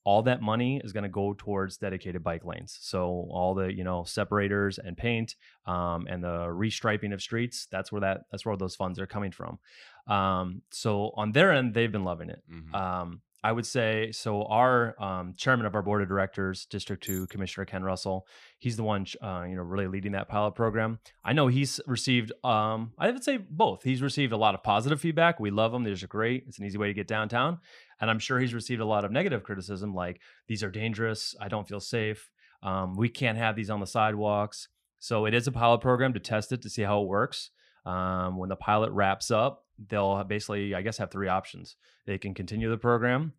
all that money is going to go towards dedicated bike lanes so all the you know separators and paint um, and the restriping of streets that's where that that's where those funds are coming from um, so on their end they've been loving it mm-hmm. um, I would say so. Our um, chairman of our board of directors, District 2, Commissioner Ken Russell, he's the one, uh, you know, really leading that pilot program. I know he's received, um, I would say both. He's received a lot of positive feedback. We love them. These are great. It's an easy way to get downtown. And I'm sure he's received a lot of negative criticism, like these are dangerous. I don't feel safe. Um, we can't have these on the sidewalks. So it is a pilot program to test it to see how it works. Um, when the pilot wraps up, they'll basically i guess have three options they can continue the program